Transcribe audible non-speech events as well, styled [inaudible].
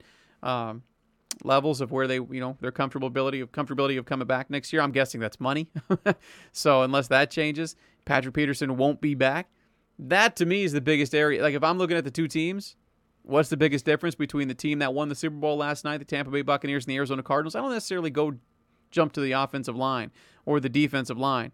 um, levels of where they, you know, their comfortability of, comfortability of coming back next year. I'm guessing that's money. [laughs] so, unless that changes, Patrick Peterson won't be back. That, to me, is the biggest area. Like, if I'm looking at the two teams, what's the biggest difference between the team that won the Super Bowl last night, the Tampa Bay Buccaneers, and the Arizona Cardinals? I don't necessarily go jump to the offensive line or the defensive line.